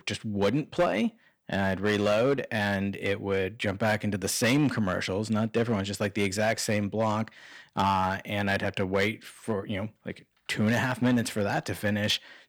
just wouldn't play and i'd reload and it would jump back into the same commercials not different ones just like the exact same block uh, and i'd have to wait for you know like two and a half minutes for that to finish